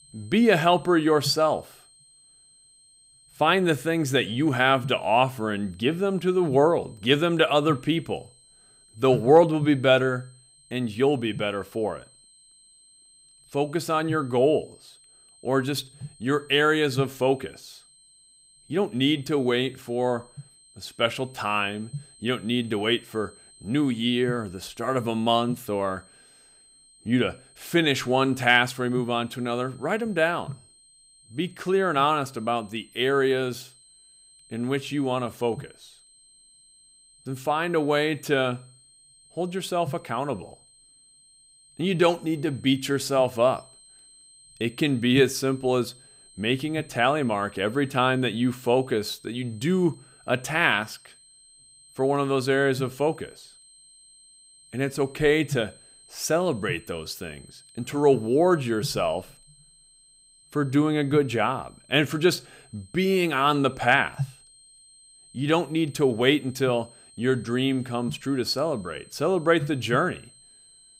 Be a helper yourself find the things that you have to offer and give them to the world give them to other people the world will be better and you'll be better for it focus on your goals or just your areas of focus you don't need to wait for a special time you don't need to wait for new year or the start of a month or you to finish one task before you move on to another write them down be clear and honest about the areas in which you want to focus. Then find a way to hold yourself accountable. And you don't need to beat yourself up. It can be as simple as making a tally mark every time that you focus, that you do a task for one of those areas of focus. And it's okay to celebrate those things and to reward yourself. For doing a good job and for just being on the path. You don't need to wait until your dream comes true to celebrate. Celebrate the journey.